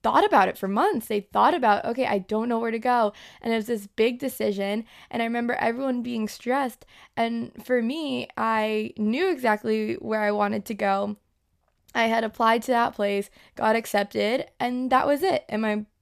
thought about it for months they thought about okay I don't know where to go and it was this big decision and I remember everyone being stressed and for me I knew exactly where I wanted to go I had applied to that place, got accepted, and that was it. And my